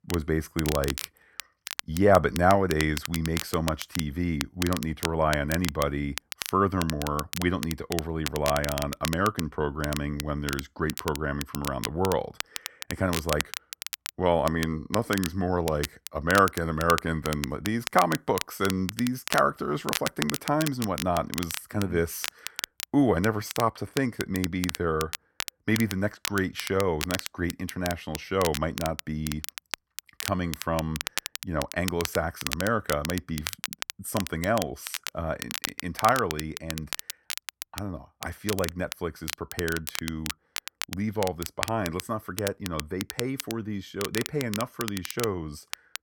was basically like yeah but nowadays we make so much tv we don't need to rely on anybody furthermore we don't need to overly rely on american programming when there's great programming from around the world and it kind of was like well, I mean, nothing's more like American American than these comic books and these characters reflecting the times and whatnot. It was kind of this. Ooh, I never stopped to think that maybe there, maybe the next great show, the next great international show, might not be coming from you know Anglo-Saxon America. It might be something else uh, in, entirely. And I don't know. I feel like Netflix is prepared to leave all this behind let's not forget you know they pay for these shows they pay enough for these shows